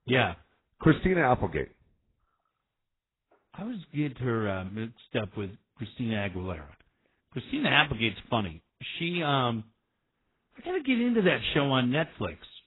Yeah. Christina Applegate. I was get her uh, mixed up with Christina Aguilera. Christina Applegate's funny. She, um I got to get into that show on Netflix,